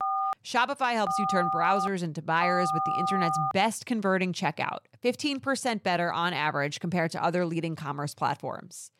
Shopify helps you turn browsers into buyers with the internet's best converting checkout, 15% better on average compared to other leading commerce platforms,